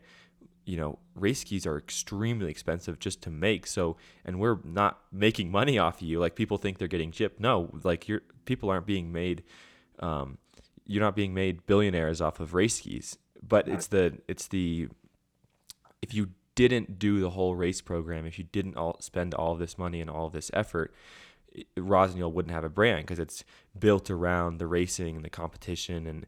you know race skis are extremely expensive just to make so and we're not making money off of you like people think they're getting jipped no like you people aren't being made um, you're not being made billionaires off of race skis but it's the it's the if you didn't do the whole race program if you didn't all spend all this money and all this effort Rosneil wouldn't have a brand because it's built around the racing and the competition and